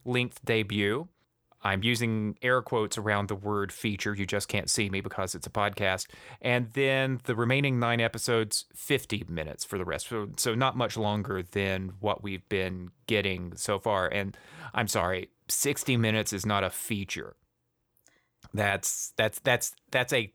length debut. I'm using air quotes around the word feature. You just can't see me because it's a podcast. And then the remaining nine episodes, 50 minutes for the rest. So not much longer than what we've been getting so far. And I'm sorry, 60 minutes is not a feature. That's, that's, that's,